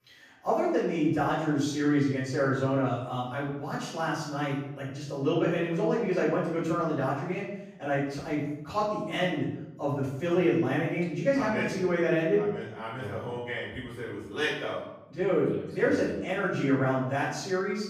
other than the Dodgers series against Arizona, um, I watched last night like just a little bit, and it was only because I went to go turn on the Dodger game, and i t- I caught the end. Of the Philly Atlanta game. Did you guys happen to see it. the way that ended? I missed, I missed yeah. the whole game. People said it was lit though. Dude, yeah, there's crazy. an energy around that series